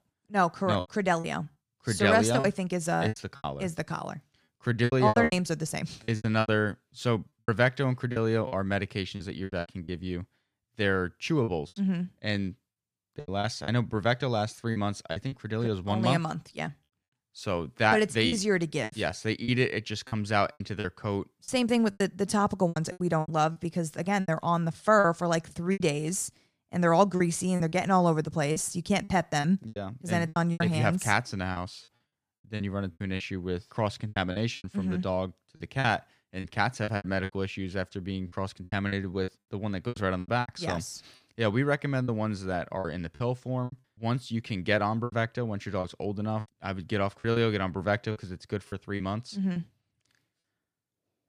No, credelio no. Ceresto. I think is a. Is the collar. Is the collar. Cridelio All their names are the same. Is another. So Brevecto and credelio are medications that your vet can give you. They're chewables, mm-hmm. and they last. I know Brevecto lasts three months. I think credelio is one only month. a month, yeah. So that. But it's they, easier to give. Yes, they eat it. It just comes out into their coat. Same thing with the the topical ones that we don't love because again they're on the fur for like three days. And they're all greasy and they're getting all over the place. You can't pet them. Yeah. Because then it's on your if hands. If you have cats in the house, then you run into an issue with cross-contamination from mm-hmm. the dog to the cat. And cats have had medical issues after being cross-contaminated with the one that goes right on the back. Yes. So yeah, we recommend the ones that are in the pill form. Once you can get on brevecto, once your dog's old enough, I would get off Cordelio, get on brevecto because it's good for three months. Mm-hmm.